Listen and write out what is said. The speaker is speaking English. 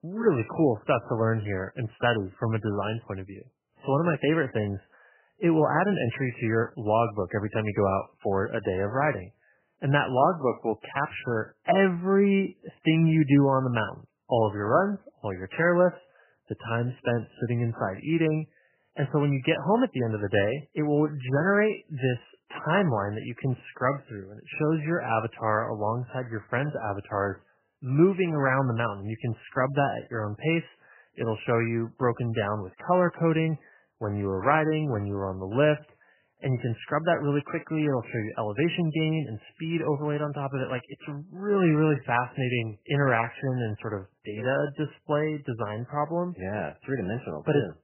really cool stuff to learn here and study from a design point of view. So, one of my favorite things. It will add an entry to your logbook every time you go out for a day of riding. And that logbook will capture everything you do on the mountain all of your runs, all your chairlifts, the time spent sitting inside eating. And so when you get home at the end of the day, it will generate this timeline that you can scrub through and it shows your avatar alongside your friends' avatars moving around the mountain. And you can scrub that at your own pace. It'll show you broken down with color coding. When you were riding, when you were on the lift, and you can scrub that really quickly, it'll show you elevation gain and speed overlaid on top of it. Like it's a really, really fascinating interaction and sort of data display design problem. Yeah, three dimensional. But too. it's